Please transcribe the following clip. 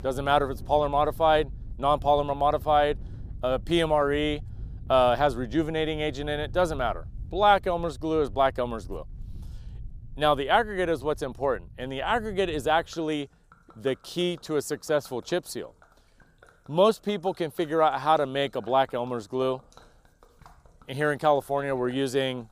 doesn't matter if it's polymer modified non-polymer modified uh, PMRE uh, has rejuvenating agent in it doesn't matter black Elmer's glue is black Elmer's glue now the aggregate is what's important and the aggregate is actually the key to a successful chip seal most people can figure out how to make a black Elmer's glue and here in California we're using